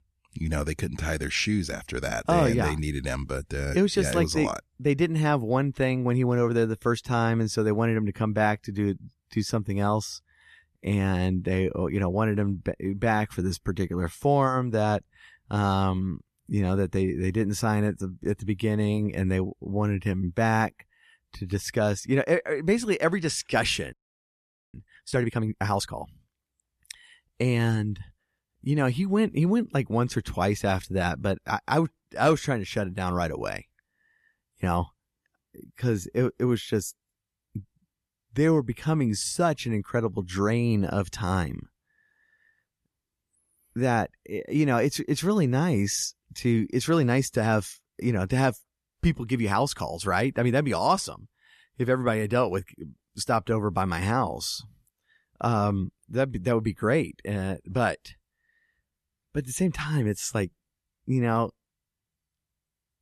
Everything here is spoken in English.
you know, they couldn't tie their shoes after that. They, oh, yeah. they needed him, but, uh, it was just yeah, like, was they, they didn't have one thing when he went over there the first time. And so they wanted him to come back to do, do something else. And they, you know, wanted him back for this particular form that, um, you know, that they, they didn't sign it at, at the beginning and they wanted him back to discuss, you know, basically every discussion started becoming a house call and. You know, he went. He went like once or twice after that, but I, I, I was trying to shut it down right away. You know, because it, it was just they were becoming such an incredible drain of time that you know, it's, it's really nice to, it's really nice to have you know to have people give you house calls, right? I mean, that'd be awesome if everybody had dealt with, stopped over by my house. Um, that'd be that would be great, uh, but. But at the same time, it's like, you know,